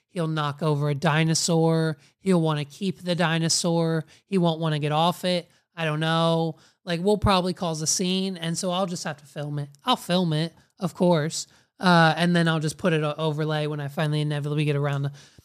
He'll knock over a dinosaur. He'll want to keep the dinosaur. He won't want to get off it. I don't know. Like we'll probably cause a scene. And so I'll just have to film it. I'll film it of course. Uh, and then I'll just put it on overlay when I finally inevitably get around to,